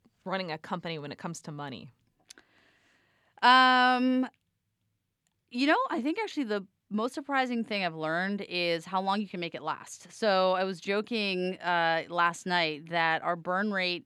running a company when it comes to money? Um you know, I think actually the most surprising thing I've learned is how long you can make it last. So, I was joking uh last night that our burn